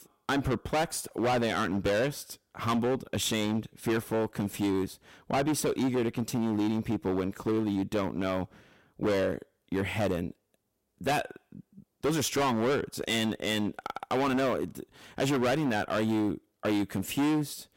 I'm perplexed why they aren't embarrassed, humbled, ashamed, fearful, confused. Why be so eager to continue leading people when clearly you don't know where you're heading? those are strong words, and and I want to know as you're writing that, are you, are you confused?